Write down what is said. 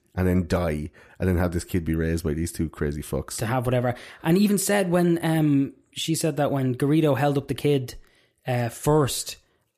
and then die and then have this kid be raised by these two crazy fucks to have whatever and even said when um she said that when Garrido held up the kid. Uh, first,